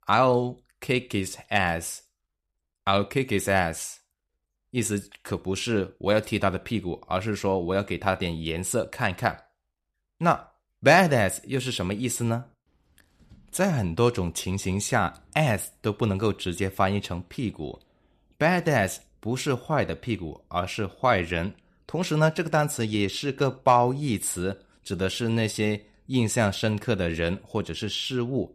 “I'll kick his ass”，“I'll kick his ass”。意思可不是我要踢他的屁股，而是说我要给他点颜色看一看。那 “bad ass” 又是什么意思呢？在很多种情形下，ass 都不能够直接翻译成屁股。bad ass 不是坏的屁股，而是坏人。同时呢，这个单词也是个褒义词，指的是那些印象深刻的人或者是事物